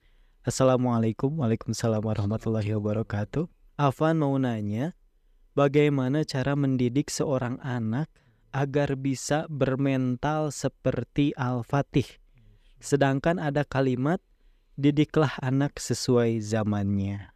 Assalamualaikum, waalaikumsalam warahmatullahi wabarakatuh. Afan, mau nanya, bagaimana cara mendidik seorang anak agar bisa bermental seperti al-Fatih, sedangkan ada kalimat "didiklah anak sesuai zamannya"?